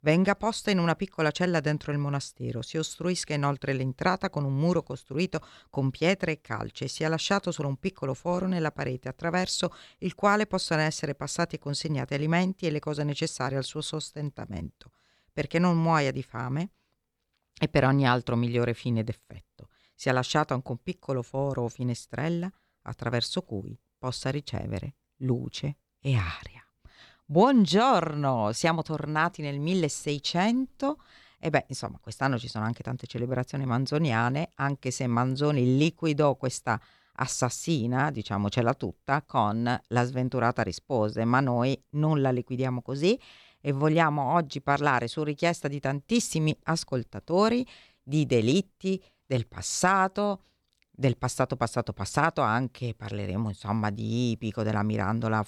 venga posta in una piccola cella dentro il monastero si ostruisca inoltre l'entrata con un muro costruito con pietre e calce si è lasciato solo un piccolo foro nella parete attraverso il quale possano essere passati e consegnati alimenti e le cose necessarie al suo sostentamento perché non muoia di fame e per ogni altro migliore fine d'effetto si è lasciato anche un piccolo foro o finestrella attraverso cui possa ricevere luce e aria. Buongiorno, siamo tornati nel 1600. E beh, insomma, quest'anno ci sono anche tante celebrazioni manzoniane. Anche se Manzoni liquidò questa assassina, diciamocela tutta, con La Sventurata rispose: Ma noi non la liquidiamo così. E vogliamo oggi parlare su richiesta di tantissimi ascoltatori di delitti del passato. Del passato, passato, passato, anche parleremo insomma di Ipico, della Mirandola